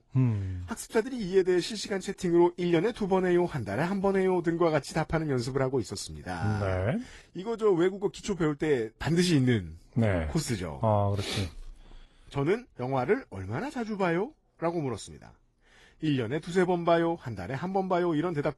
음. 학습자들이 이에 대해 실시간 채팅으로 1년에두번 해요, 한 달에 한번 해요 등과 같이 답하는 연습을 하고 있었습니다. 네, 이거 저 외국어 기초 배울 때 반드시 있는 네. 코스죠. 아, 그렇죠 저는 영화를 얼마나 자주 봐요?라고 물었습니다. 1년에두세번 봐요, 한 달에 한번 봐요. 이런